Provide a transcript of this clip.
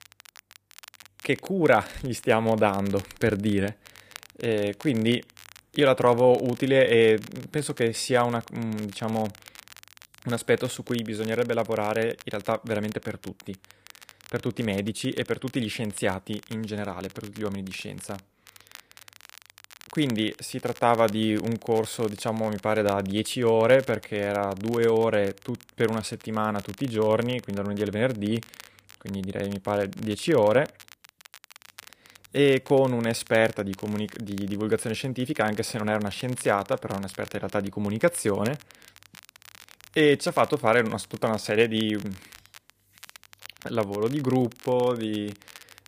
che cura gli stiamo dando per dire eh, quindi io la trovo utile e penso che sia una, diciamo, un aspetto su cui bisognerebbe lavorare in realtà veramente per tutti per tutti i medici e per tutti gli scienziati in generale per tutti gli uomini di scienza quindi si trattava di un corso, diciamo, mi pare, da 10 ore, perché era 2 ore tut- per una settimana tutti i giorni, quindi da lunedì al venerdì, quindi direi mi pare 10 ore, e con un'esperta di, comuni- di divulgazione scientifica, anche se non era una scienziata, però è un'esperta in realtà di comunicazione, e ci ha fatto fare una- tutta una serie di lavoro di gruppo, di...